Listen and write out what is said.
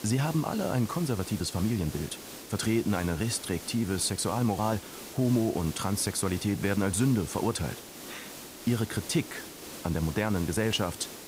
Sie haben alle ein konservatives Familienbild, vertreten eine restriktive Sexualmoral, Homo und Transsexualität werden als Sünde verurteilt. Ihre Kritik der modernen Gesellschaft